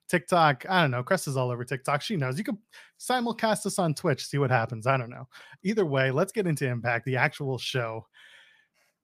TikTok. I don't know. Crest is all over TikTok. She knows. You can simulcast us on Twitch. See what happens. I don't know. Either way, let's get into impact. The actual show.